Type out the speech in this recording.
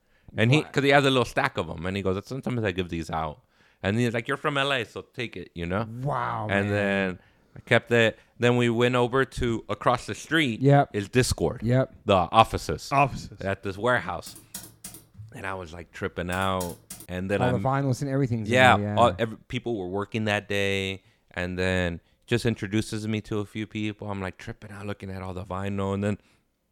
and what? he because he has a little stack of them and he goes sometimes I give these out. And he's like, You're from LA, so take it, you know? Wow. And man. then I kept it. The, then we went over to across the street yep. is Discord. Yep. The offices. Offices. At this warehouse. And I was like tripping out. And then All I'm, the vinyls and everything. Yeah. There, yeah. All, every, people were working that day. And then just introduces me to a few people. I'm like tripping out, looking at all the vinyl. And then,